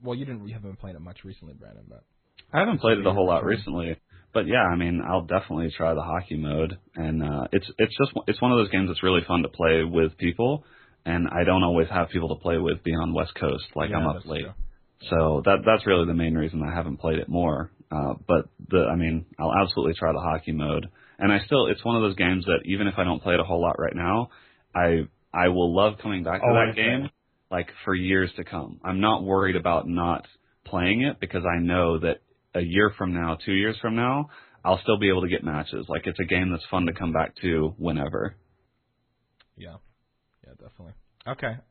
well you didn't you haven't been playing it much recently brandon but i haven't played it a whole return. lot recently But yeah, I mean, I'll definitely try the hockey mode, and uh, it's it's just it's one of those games that's really fun to play with people. And I don't always have people to play with being on West Coast; like I'm up late, so that that's really the main reason I haven't played it more. Uh, But I mean, I'll absolutely try the hockey mode, and I still it's one of those games that even if I don't play it a whole lot right now, I I will love coming back to that game like for years to come. I'm not worried about not playing it because I know that a year from now two years from now i'll still be able to get matches like it's a game that's fun to come back to whenever yeah yeah definitely okay